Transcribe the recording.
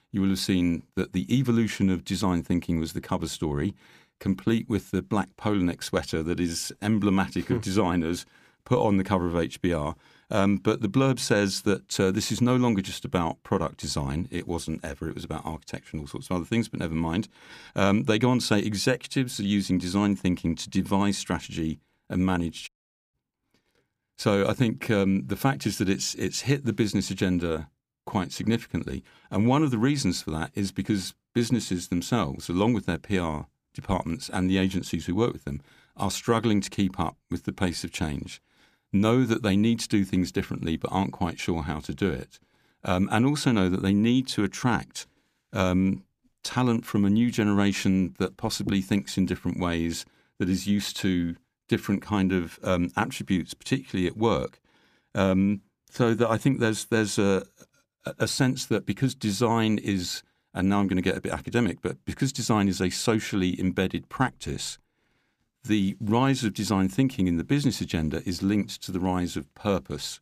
you will have seen that the evolution of design thinking was the cover story. Complete with the black polo neck sweater that is emblematic huh. of designers, put on the cover of HBR. Um, but the blurb says that uh, this is no longer just about product design. It wasn't ever. It was about architecture and all sorts of other things. But never mind. Um, they go on to say executives are using design thinking to devise strategy and manage change. So I think um, the fact is that it's it's hit the business agenda quite significantly. And one of the reasons for that is because businesses themselves, along with their PR departments and the agencies who work with them are struggling to keep up with the pace of change know that they need to do things differently but aren't quite sure how to do it um, and also know that they need to attract um, talent from a new generation that possibly thinks in different ways that is used to different kind of um, attributes particularly at work um, so that I think there's there's a a sense that because design is, and now I'm going to get a bit academic, but because design is a socially embedded practice, the rise of design thinking in the business agenda is linked to the rise of purpose,